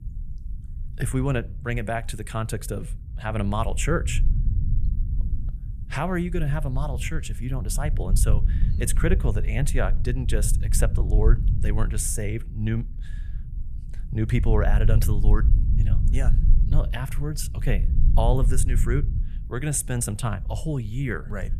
if we want to bring it back to the context of having a model church, how are you gonna have a model church if you don't disciple? And so mm-hmm. it's critical that Antioch didn't just accept the Lord, they weren't just saved, new new people were added unto the Lord, you know? Yeah. No, afterwards, okay, all of this new fruit. We're going to spend some time, a whole year, right.